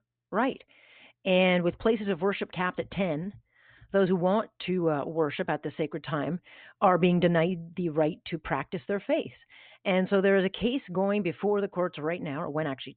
right. And with places of worship capped at 10, those who want to uh, worship at the sacred time are being denied the right to practice their faith. And so there is a case going before the courts right now, or went actually